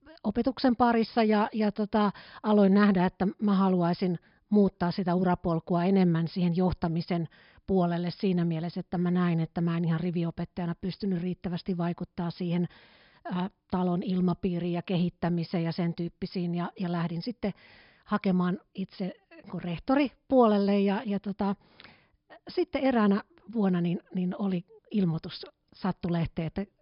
opetuksen parissa ja, ja tota, aloin nähdä, että mä haluaisin muuttaa sitä urapolkua enemmän siihen johtamisen puolelle siinä mielessä, että mä näin, että mä en ihan riviopettajana pystynyt riittävästi vaikuttaa siihen ä, talon ilmapiiriin ja kehittämiseen ja sen tyyppisiin ja, ja, lähdin sitten hakemaan itse kun rehtori puolelle ja, ja tota, sitten eräänä vuonna niin, niin oli ilmoitus sattu lehteä, että